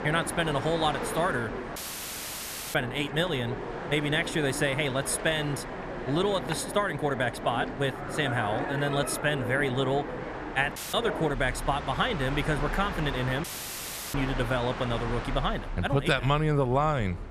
you're not spending a whole lot at starter spending eight million maybe next year they say hey let's spend little at the starting quarterback spot with sam howell and then let's spend very little at other quarterback spot behind him, because we're confident in him continue to develop another rookie behind him. And put that, that money in the line.